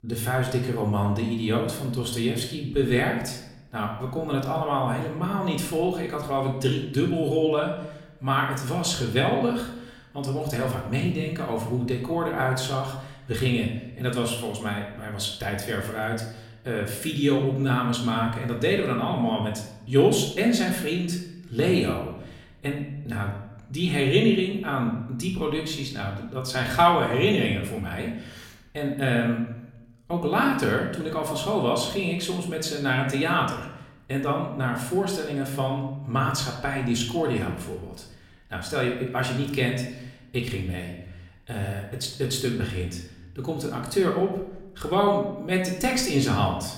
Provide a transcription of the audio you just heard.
de vuistdikke roman De Idioot van Dostojevski bewerkt. Nou we konden het allemaal helemaal niet volgen. Ik had geloof ik drie dubbelrollen, maar het was geweldig. Want we mochten heel vaak meedenken over hoe decor eruit zag. We gingen, en dat was volgens mij, hij was een tijd ver vooruit. Uh, videoopnames maken. En dat deden we dan allemaal met Jos en zijn vriend Leo. En nou, die herinnering aan die producties, nou, dat zijn gouden herinneringen voor mij. En uh, ook later, toen ik al van school was, ging ik soms met ze naar het theater. En dan naar voorstellingen van Maatschappij Discordia bijvoorbeeld. Nou, stel je, als je het niet kent, ik ging mee. Uh, het, het stuk begint. Er komt een acteur op, gewoon met de tekst in zijn hand.